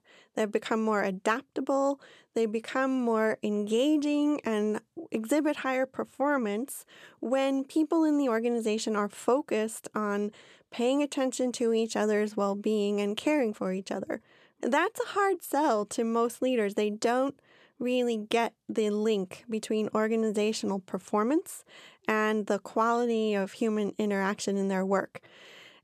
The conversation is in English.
they become more adaptable, they become more engaging and exhibit higher performance when people in the organization are focused on paying attention to each other's well being and caring for each other. That's a hard sell to most leaders. They don't really get the link between organizational performance and the quality of human interaction in their work.